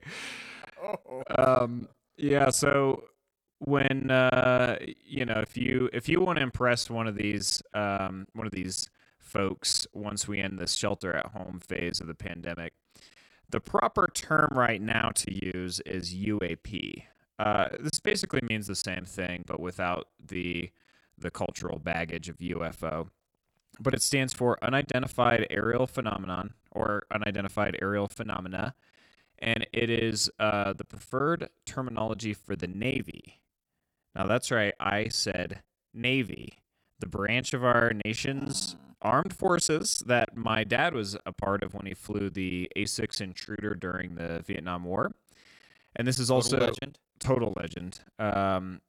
Oh. Um, yeah, so. When uh, you know if you if you want to impress one of these um, one of these folks once we end this shelter at home phase of the pandemic, the proper term right now to use is UAP. Uh, this basically means the same thing but without the, the cultural baggage of UFO. but it stands for unidentified aerial phenomenon or unidentified aerial phenomena. and it is uh, the preferred terminology for the Navy. Now that's right. I said navy, the branch of our nation's uh, armed forces that my dad was a part of when he flew the A-6 Intruder during the Vietnam War. And this is total also legend. total legend. Um